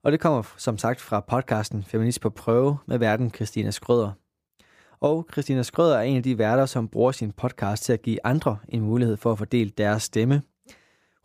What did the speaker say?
og det kommer som sagt fra podcasten Feminist på prøve med verden Kristina Skrøder. Og Kristina Skrøder er en af de værter, som bruger sin podcast til at give andre en mulighed for at fordele deres stemme.